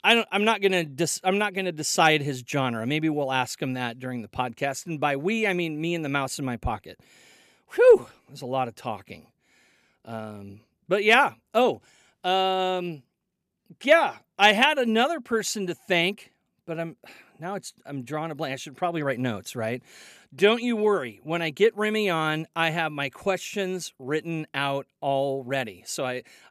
I don't, I'm not gonna. Dis, I'm not gonna decide his genre. Maybe we'll ask him that during the podcast. And by we, I mean me and the mouse in my pocket. Whew! There's a lot of talking. Um, but yeah. Oh, um, yeah. I had another person to thank, but I'm. Now it's, I'm drawing a blank. I should probably write notes, right? Don't you worry. When I get Remy on, I have my questions written out already. So I,